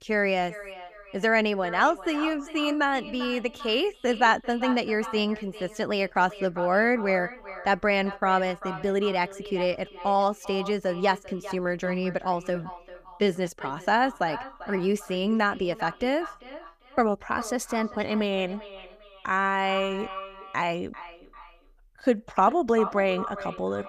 curious is there anyone else that you've seen that be the case is that something that you're seeing consistently across the board where that brand promise the ability to execute it at all stages of yes consumer journey but also business process like are you seeing that be effective from a process standpoint i mean i i could probably bring a couple of